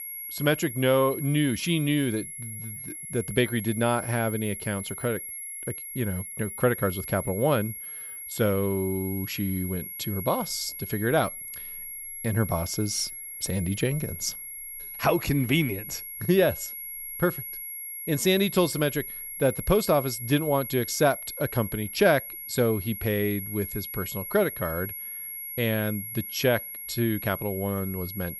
symmetric no knew she knew that th- th- that the bakery did not have any accounts or credit like you know no credit cards with capital one so she went to her boss to figure it out and her boss is sandy jenkins how convenient yes perfect and sandy told symmetric that the post office didn't want to accept a company check, so he paid with his personal credit card, and the check to Capital One was meant